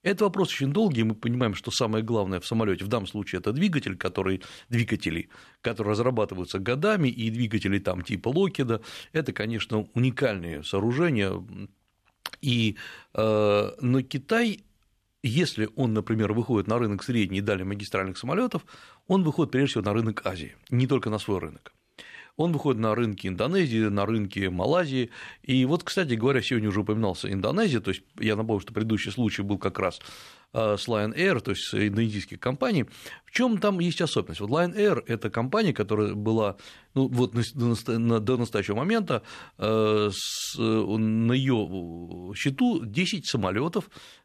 Это вопрос очень долгий, мы понимаем, что самое главное в самолете в данном случае это двигатель, который, двигатели, которые разрабатываются годами, и двигатели там типа Локида, это, конечно, уникальные сооружения, и, э, но Китай... Если он, например, выходит на рынок средней и дальней магистральных самолетов, он выходит прежде всего на рынок Азии, не только на свой рынок он выходит на рынки Индонезии, на рынки Малайзии. И вот, кстати говоря, сегодня уже упоминался Индонезия, то есть я напомню, что предыдущий случай был как раз с Lion Air, то есть с индонезийских компаний. В чем там есть особенность? Вот Lion Air – это компания, которая была ну, вот до настоящего момента, с, на ее счету 10 самолетов